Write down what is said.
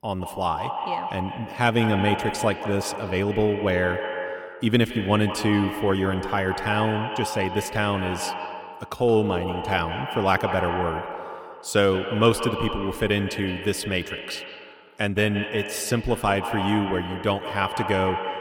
on the fly. Yeah. And having a matrix like this available, where even if you wanted to for your entire town, just say this town is a coal mining town, for lack of a better word. So most of the people will fit into this matrix. And then it's simplified for you where you don't have to go,